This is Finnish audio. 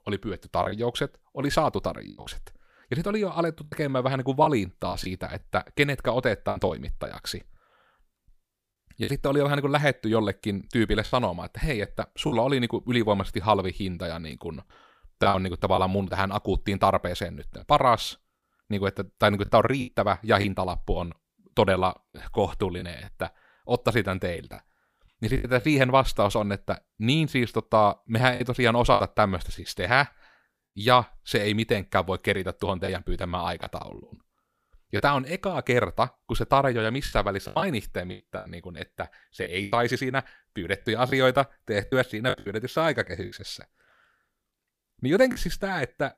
oli pyydetty tarjoukset, oli saatu tarjoukset. Ja sitten oli jo alettu tekemään vähän niin kuin valintaa siitä, että kenetkä otetaan toimittajaksi. Ja sitten oli jo niin lähetty jollekin tyypille sanomaan, että hei, että sulla oli niin kuin ylivoimaisesti halvi hinta ja niin tämä on niin kuin tavallaan mun tähän akuuttiin tarpeeseen nyt paras. Niin kuin että, tai niin tämä on riittävä ja hintalappu on todella kohtuullinen, että otta sitä teiltä niin sitten siihen vastaus on, että niin siis tota, mehän ei tosiaan osata tämmöistä siis tehdä, ja se ei mitenkään voi keritä tuohon teidän pyytämään aikatauluun. Ja tämä on ekaa kerta, kun se tarjoaja missään välissä mainihtee mitään, niin kuin, että se ei saisi siinä pyydettyjä asioita tehtyä siinä pyydetyssä aikakehyksessä. Niin jotenkin siis tämä, että